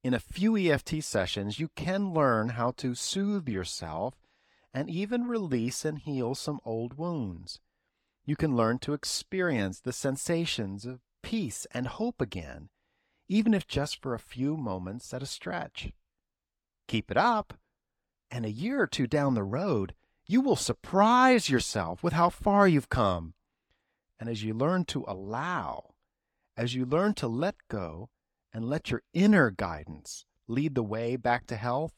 in a few EFT sessions, you can learn how to soothe yourself and even release and heal some old wounds. You can learn to experience the sensations of peace and hope again, even if just for a few moments at a stretch. Keep it up, and a year or two down the road, you will surprise yourself with how far you've come. And as you learn to allow, as you learn to let go and let your inner guidance lead the way back to